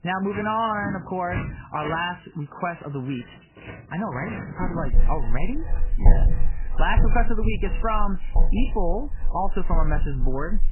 Now, moving on. Of course, our last request of the week. I know, right? You're probably like already. Yes. Last request of the week is from Eeple, also from our Message Board.